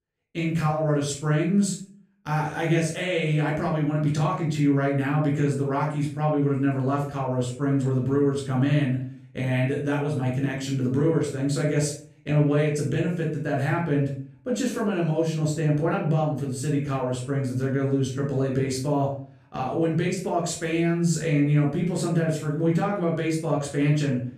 in Colorado Springs, i guess a, i probably wouldn't be talking to you right now because the rockies probably would have never left colorado springs where the brewers come in, and that was my connection to the brewers thing. so i guess in a way, it's a benefit that that happened. but just from an emotional standpoint, i'm bummed for the city of colorado springs that they're going to lose aaa baseball uh, when baseball expands. and, you know, people sometimes, forget, when we talk about baseball expansion,